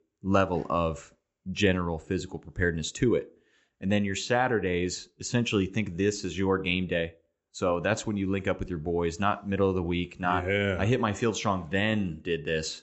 level of General physical preparedness to it, and then your Saturdays essentially think this is your game day. So that's when you link up with your boys. Not middle of the week. Not yeah. I hit my field strong. Then did this.